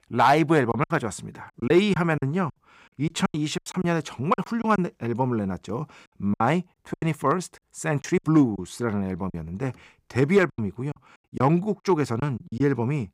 라이브 앨범을 가져왔습니다. 레이 하면은요, 2023년에 정말 훌륭한 앨범을 내놨죠. My 21st Century Blues라는 앨범이었는데, 데뷔 앨범이고요. 영국 쪽에서는 이 앨범이